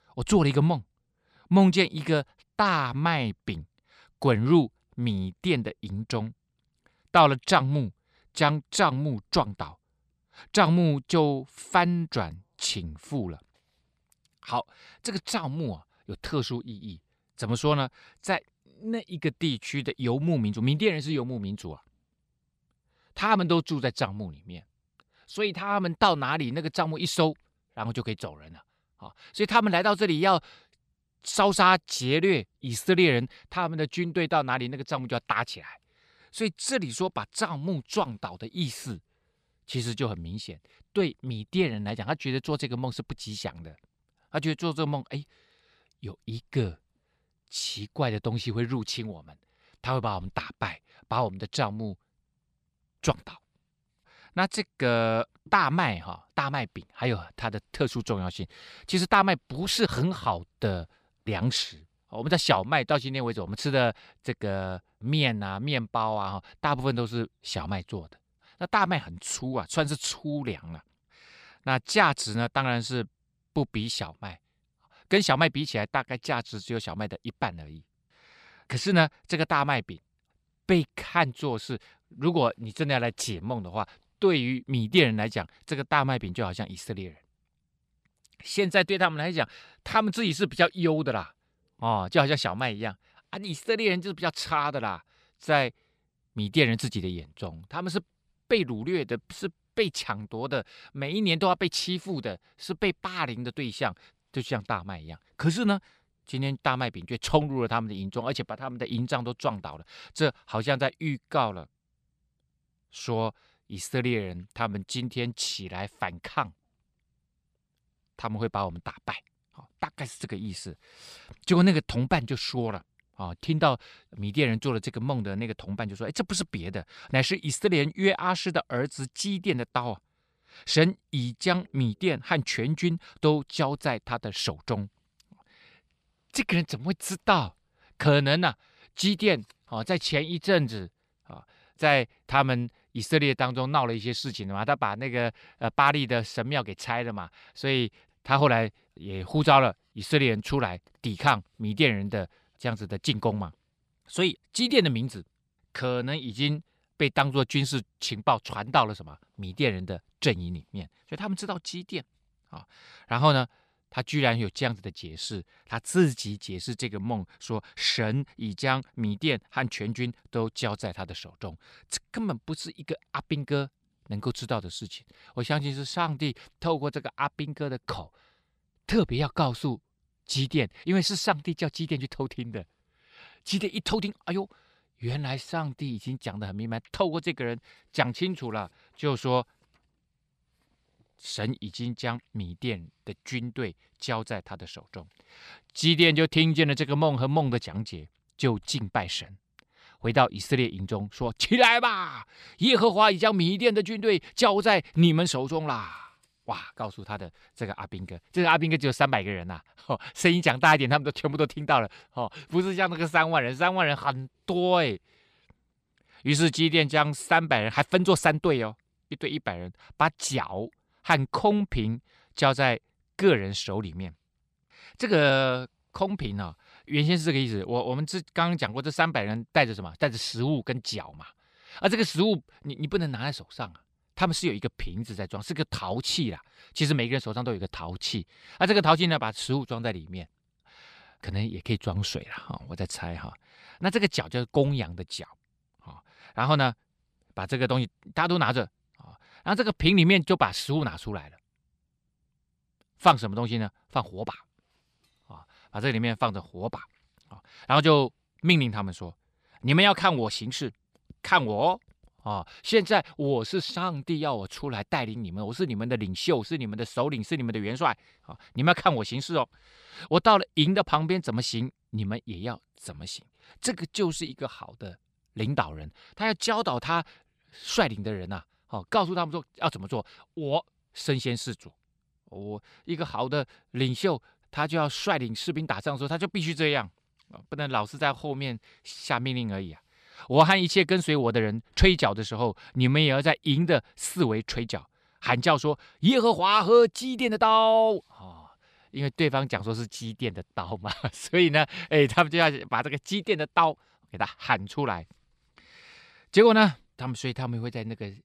我做了一个梦。’梦见一个大麦饼滚入米店的营中，到了账目将账目撞倒，账目就翻转倾覆了。好，这个账目啊有特殊意义，怎么说呢？在那一个地区的游牧民族，缅甸人是游牧民族啊，他们都住在账目里面，所以他们到哪里，那个账目一收，然后就可以走人了。好，所以他们来到这里要。烧杀劫掠以色列人，他们的军队到哪里，那个帐幕就要打起来。所以这里说把帐幕撞倒的意思，其实就很明显。对米甸人来讲，他觉得做这个梦是不吉祥的。他觉得做这个梦，哎、欸，有一个奇怪的东西会入侵我们，他会把我们打败，把我们的帐幕撞倒。那这个大麦哈，大麦饼还有它的特殊重要性，其实大麦不是很好的。粮食，我们在小麦，到今天为止，我们吃的这个面啊、面包啊，大部分都是小麦做的。那大麦很粗啊，算是粗粮了、啊，那价值呢，当然是不比小麦，跟小麦比起来，大概价值只有小麦的一半而已。可是呢，这个大麦饼被看作是，如果你真的要来解梦的话，对于米甸人来讲，这个大麦饼就好像以色列人。现在对他们来讲，他们自己是比较优的啦，哦，就好像小麦一样啊。以色列人就是比较差的啦，在米甸人自己的眼中，他们是被掳掠的，是被抢夺的，每一年都要被欺负的，是被霸凌的对象，就像大麦一样。可是呢，今天大麦饼却冲入了他们的营中，而且把他们的营帐都撞倒了。这好像在预告了，说以色列人他们今天起来反抗。他们会把我们打败，好，大概是这个意思。结果那个同伴就说了：“啊，听到米店人做了这个梦的那个同伴就说，哎，这不是别的，乃是以色列约阿施的儿子基甸的刀啊！神已将米店和全军都交在他的手中。这个人怎么会知道？可能呢、啊？基甸啊，在前一阵子啊，在他们以色列当中闹了一些事情的话，他把那个呃巴黎的神庙给拆了嘛，所以。他后来也呼召了以色列人出来抵抗米甸人的这样子的进攻嘛，所以基甸的名字可能已经被当作军事情报传到了什么米甸人的阵营里面，所以他们知道基甸啊。然后呢，他居然有这样子的解释，他自己解释这个梦说，神已将米甸和全军都交在他的手中，这根本不是一个阿兵哥。能够知道的事情，我相信是上帝透过这个阿兵哥的口，特别要告诉基电因为是上帝叫基电去偷听的。基电一偷听，哎呦，原来上帝已经讲的很明白，透过这个人讲清楚了，就说神已经将米店的军队交在他的手中，基电就听见了这个梦和梦的讲解，就敬拜神。回到以色列营中，说：“起来吧，耶和华已将迷甸的军队交在你们手中啦。哇，告诉他的这个阿兵哥，这个阿兵哥只有三百个人呐、啊。哦，声音讲大一点，他们都全部都听到了。哦，不是像那个三万人，三万人很多诶、欸。于是基甸将三百人还分作三队哦，一队一百人，把脚和空瓶交在个人手里面。这个空瓶啊、哦原先是这个意思，我我们这刚刚讲过，这三百人带着什么？带着食物跟脚嘛。啊，这个食物你你不能拿在手上啊，他们是有一个瓶子在装，是个陶器啦。其实每个人手上都有一个陶器，而这个陶器呢把食物装在里面，可能也可以装水了我在猜哈。那这个脚就是公羊的脚，啊，然后呢把这个东西大家都拿着啊，然后这个瓶里面就把食物拿出来了，放什么东西呢？放火把。把这里面放着火把，啊，然后就命令他们说：“你们要看我行事，看我哦，啊，现在我是上帝要我出来带领你们，我是你们的领袖，是你们的首领，是你们的元帅，你们要看我行事哦，我到了营的旁边怎么行，你们也要怎么行，这个就是一个好的领导人，他要教导他率领的人啊。好，告诉他们说要怎么做，我身先士卒，我一个好的领袖。”他就要率领士兵打仗的时候，他就必须这样啊，不能老是在后面下命令而已啊。我和一切跟随我的人吹角的时候，你们也要在营的四围吹角，喊叫说：“耶和华和基电的刀哦，因为对方讲说是基电的刀嘛，所以呢，哎，他们就要把这个基电的刀给他喊出来。结果呢，他们所以他们会在那个